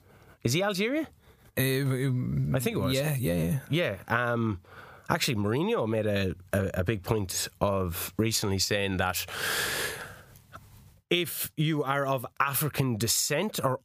Is he Algeria? Uh, um, I think it was. Yeah, yeah, yeah. yeah um, actually, Mourinho made a, a, a big point of recently saying that. If you are of African descent or